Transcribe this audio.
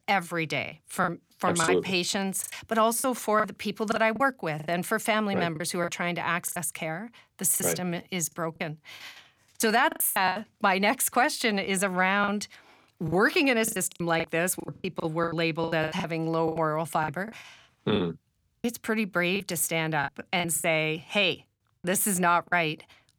every day for for Absolutely. my patients, but also for the people that I work with and for family right. members who are trying to access care. The system right. is broken. So that's uh, my next question: is around working in a system like this where people were labeled as having low moral fiber. Mm. It's pretty brave to stand up and say, "Hey, this is not right.